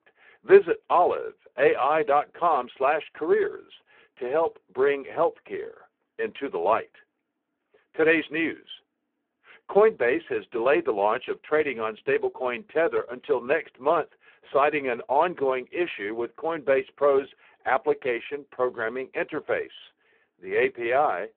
visit oliveai.com/careers to help bring healthcare into the light. Today's news. Coinbase has delayed the launch of trading on stablecoin Tether until next month, citing an ongoing issue with Coinbase Pro's application programming interface. The API